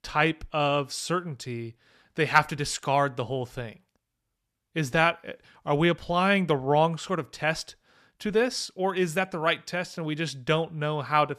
type of certainty they have to discard the whole thing is that are we applying the wrong sort of test to this or is that the right test and we just don't know how to